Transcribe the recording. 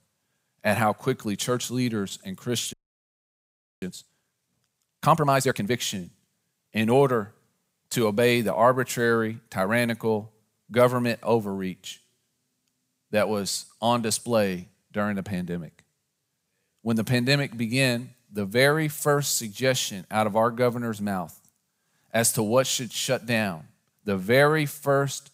at how quickly church leaders and Christians compromised their conviction in order to obey the arbitrary, tyrannical government overreach that was on display during the pandemic. When the pandemic began, the very first suggestion out of our governor's mouth as to what should shut down the very first